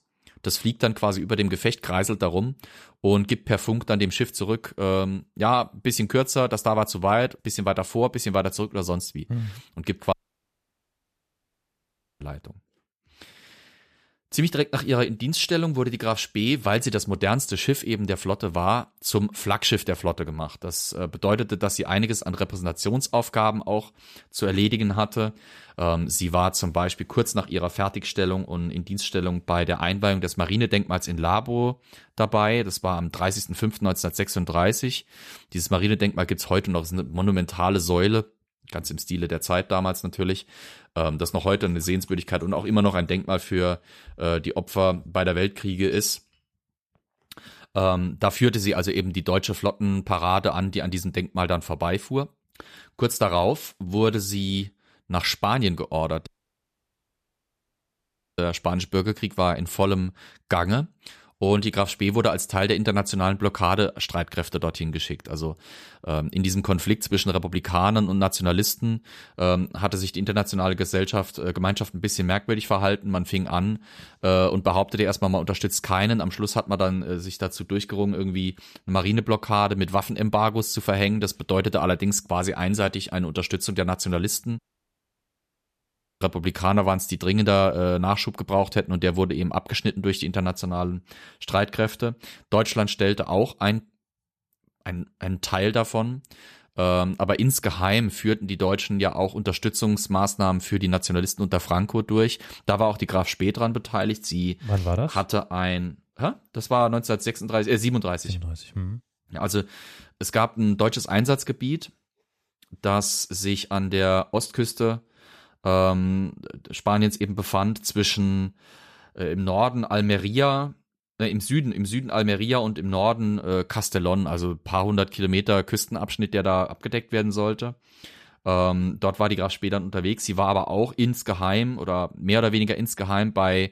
Das fliegt dann quasi über dem Gefecht, kreiselt darum und gibt per Funk dann dem Schiff zurück, ähm, ja, bisschen kürzer, das da war zu weit, bisschen weiter vor, bisschen weiter zurück oder sonst wie und gibt quasi Feuerleitung. Ziemlich direkt nach ihrer Indienststellung wurde die Graf Spee, weil sie das modernste Schiff eben der Flotte war, zum Flaggschiff der Flotte gemacht. Das äh, bedeutete, dass sie einiges an Repräsentationsaufgaben auch zu erledigen hatte. Ähm, sie war zum Beispiel kurz nach ihrer Fertigstellung und Indienststellung bei der Einweihung des Marinedenkmals in Labo dabei. Das war am 30.05.1936. Dieses Marinedenkmal gibt es heute noch als eine monumentale Säule ganz im Stile der Zeit damals natürlich, ähm, das noch heute eine Sehenswürdigkeit und auch immer noch ein Denkmal für äh, die Opfer bei der Weltkriege ist. Ähm, da führte sie also eben die deutsche Flottenparade an, die an diesem Denkmal dann vorbeifuhr. Kurz darauf wurde sie nach Spanien geordert, denn Der Spanisch-Bürgerkrieg war in vollem Gange und die Graf Spee wurde als Teil der internationalen Blockade Streitkräfte dorthin geschickt. Also in diesem Konflikt zwischen Republikanern und Nationalisten äh, hatte sich die internationale Gesellschaft äh, Gemeinschaft ein bisschen merkwürdig verhalten, man fing an äh, und behauptete erstmal man unterstützt keinen, am Schluss hat man dann äh, sich dazu durchgerungen irgendwie eine Marineblockade mit Waffenembargos zu verhängen, das bedeutete allerdings quasi einseitig eine Unterstützung der Nationalisten, Republikaner waren es, die dringender äh, Nachschub gebraucht hätten und der wurde eben abgeschnitten durch die internationalen Streitkräfte. Deutschland stellte auch ein ein, ein Teil davon, ähm, aber insgeheim führten die Deutschen ja auch Unterstützungsmaßnahmen für die Nationalisten unter Franco durch. Da war auch die Graf spät dran beteiligt. Sie Wann war das? hatte ein, hä? das war 1936, äh, 37, ja, also es gab ein deutsches Einsatzgebiet, das sich an der Ostküste ähm, Spaniens eben befand zwischen äh, im Norden Almeria im Süden, im Süden Almeria und im Norden Castellon, äh, also ein paar hundert Kilometer Küstenabschnitt, der da abgedeckt werden sollte. Ähm, dort war die Graf später unterwegs, sie war aber auch insgeheim oder mehr oder weniger insgeheim bei äh,